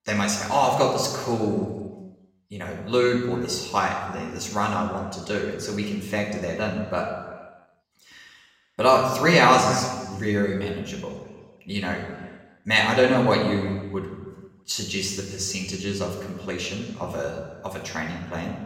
they might say oh I've got this cool you know loop or this height this run I want to do and so we can factor that in but but oh, three hours is very manageable you know Matt I don't know what you would suggest the percentages of completion of a of a training plan